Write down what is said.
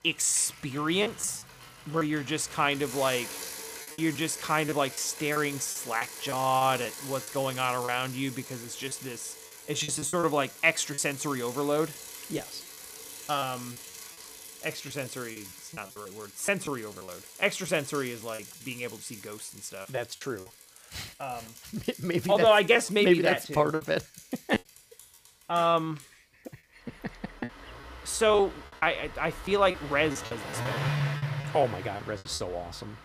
experience where you're just kind of like you're just kind of like staring slack jawed at what's going on around you because it's just this, it's just a sort of like extra sensory overload. Yes. Um, extra sensory. It's not the right word. Sensory overload. Extra sensory is like being able to see ghosts and stuff. That's true. Um, maybe, although I guess maybe, maybe that's that part of it. um, so I, I feel like res does this better. Oh my God. Res is so awesome.